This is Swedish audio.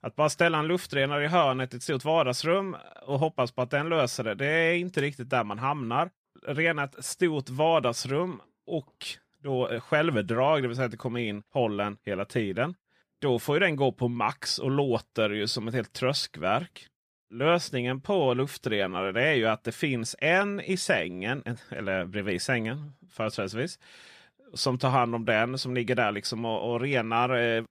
Att bara ställa en luftrenare i hörnet i ett stort vardagsrum och hoppas på att den löser det. Det är inte riktigt där man hamnar. Renat stort vardagsrum och då självdrag, det vill säga att det inte kommer in pollen hela tiden. Då får ju den gå på max och låter ju som ett helt tröskverk. Lösningen på luftrenare det är ju att det finns en i sängen, eller bredvid sängen företrädesvis. Som tar hand om den som ligger där liksom och, och renar